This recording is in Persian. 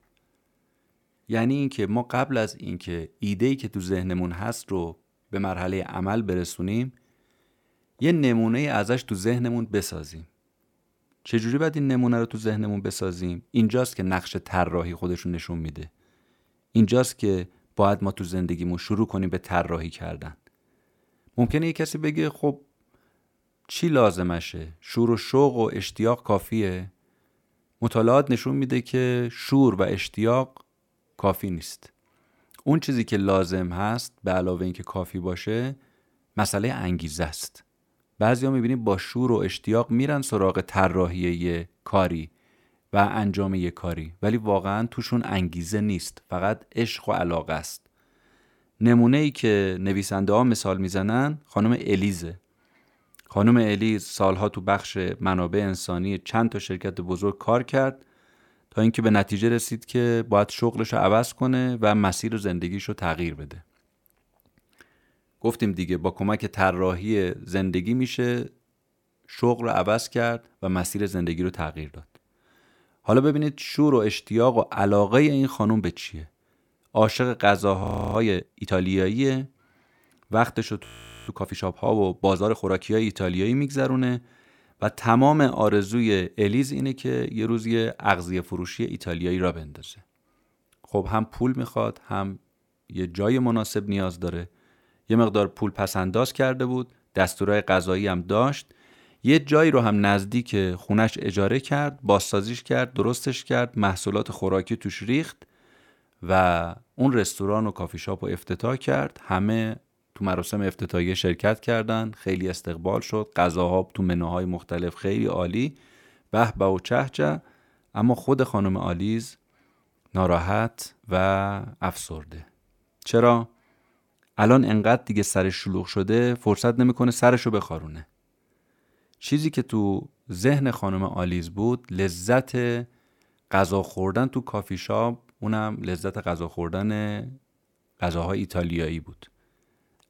یعنی اینکه ما قبل از اینکه ایده‌ای که تو ذهنمون هست رو به مرحله عمل برسونیم یه نمونه ازش تو ذهنمون بسازیم چجوری باید این نمونه رو تو ذهنمون بسازیم اینجاست که نقش طراحی خودشون نشون میده اینجاست که باید ما تو زندگیمون شروع کنیم به طراحی کردن ممکنه یه کسی بگه خب چی لازمشه؟ شور و شوق و اشتیاق کافیه؟ مطالعات نشون میده که شور و اشتیاق کافی نیست اون چیزی که لازم هست به علاوه این که کافی باشه مسئله انگیزه است بعضی ها می بینید با شور و اشتیاق میرن سراغ یه کاری و انجام یه کاری ولی واقعا توشون انگیزه نیست فقط عشق و علاقه است نمونه ای که نویسنده ها مثال میزنن خانم الیزه خانم الیز سالها تو بخش منابع انسانی چند تا شرکت بزرگ کار کرد تا اینکه به نتیجه رسید که باید شغلش رو عوض کنه و مسیر و زندگیش رو تغییر بده. گفتیم دیگه با کمک طراحی زندگی میشه شغل رو عوض کرد و مسیر زندگی رو تغییر داد. حالا ببینید شور و اشتیاق و علاقه این خانم به چیه؟ عاشق غذاهای ایتالیاییه وقتش رو تو کافی شاب ها و بازار خوراکی های ایتالیایی میگذرونه و تمام آرزوی الیز اینه که یه روز یه فروشی ایتالیایی را بندازه. خب هم پول میخواد هم یه جای مناسب نیاز داره. یه مقدار پول پس کرده بود، دستورهای غذایی هم داشت. یه جایی رو هم نزدیک خونش اجاره کرد، بازسازیش کرد، درستش کرد، محصولات خوراکی توش ریخت و اون رستوران و کافی شاپ رو افتتاح کرد. همه تو مراسم افتتاحیه شرکت کردن خیلی استقبال شد غذاها تو منوهای مختلف خیلی عالی به به و چه اما خود خانم آلیز ناراحت و افسرده چرا الان انقدر دیگه سرش شلوغ شده فرصت نمیکنه سرش رو بخارونه چیزی که تو ذهن خانم آلیز بود لذت غذا خوردن تو کافی شاب اونم لذت غذا قضا خوردن غذاهای ایتالیایی بود